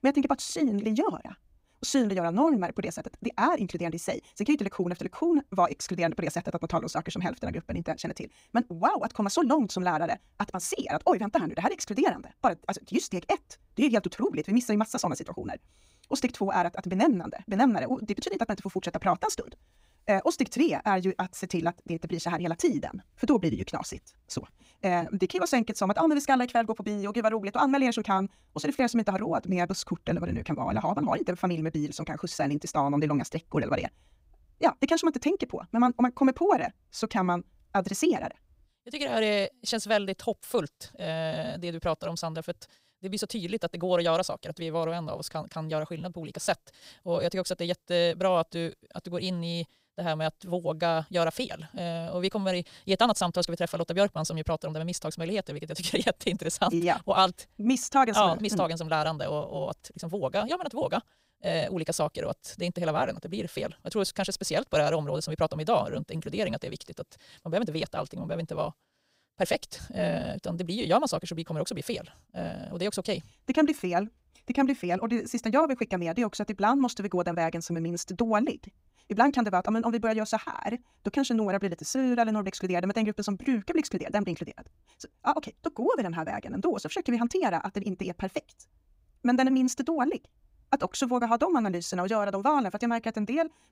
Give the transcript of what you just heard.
Men jag tänker på att synliggöra och synliggöra normer på det sättet. Det är inkluderande i sig. Sen kan ju inte lektion efter lektion vara exkluderande på det sättet att man talar om saker som hälften av gruppen inte känner till. Men wow, att komma så långt som lärare. Att man ser att oj, vänta här nu, det här är exkluderande. Bara, alltså, just steg ett, det är ju helt otroligt, vi missar ju massa sådana situationer. Och steg två är att, att benämna det. Benämna det. Och det betyder inte att man inte får fortsätta prata en stund. Eh, och steg tre är ju att se till att det inte blir så här hela tiden, för då blir det ju knasigt. Så. Eh, det kan ju vara så enkelt som att, ja ah, men vi ska alla ikväll gå på bio, gud vad roligt, och anmäla er så vi kan och så är det fler som inte har råd med busskort eller vad det nu kan vara. Eller aha, Man har inte familj med bil som kan skjutsa en in till stan om det är långa sträckor eller vad det är. Ja, det kanske man inte tänker på. Men man, om man kommer på det så kan man adressera det. Jag tycker det här känns väldigt hoppfullt, det du pratar om, Sandra. För att Det blir så tydligt att det går att göra saker, att vi var och en av oss kan, kan göra skillnad på olika sätt. Och Jag tycker också att det är jättebra att du, att du går in i det här med att våga göra fel. Eh, och vi kommer i, I ett annat samtal ska vi träffa Lotta Björkman som ju pratar om det här med misstagsmöjligheter vilket jag tycker är jätteintressant. Yeah. Och allt Misstagen som, ja, misstagen mm. som lärande och, och att, liksom våga, ja, men att våga. Eh, olika saker och att det är inte hela världen att det blir fel. Jag tror kanske speciellt på det här området som vi pratar om idag runt inkludering att det är viktigt att man behöver inte veta allting man behöver inte vara perfekt eh, utan det blir ju, gör man saker så blir, kommer det också bli fel eh, och det är också okej. Okay. Det kan bli fel, det kan bli fel och det sista jag vill skicka med det är också att ibland måste vi gå den vägen som är minst dålig. Ibland kan det vara att om vi börjar göra så här, då kanske några blir lite sura eller några blir exkluderade, men den gruppen som brukar bli exkluderad, den blir inkluderad. Ja, Okej, okay, då går vi den här vägen ändå och så försöker vi hantera att den inte är perfekt. Men den är minst dålig. Att också våga ha de analyserna och göra de valen, för att jag märker att en del